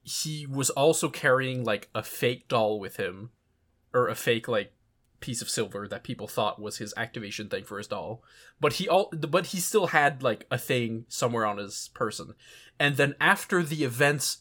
he was also carrying like a fake doll with him or a fake, like piece of silver that people thought was his activation thing for his doll. But he all, but he still had like a thing somewhere on his person. And then after the events